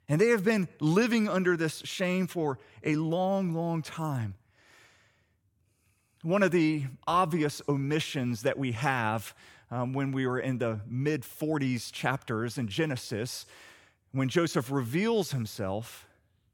And they have been living under this shame for a long, long time. One of the obvious omissions that we have um, when we were in the mid 40s chapters in Genesis. When Joseph reveals himself,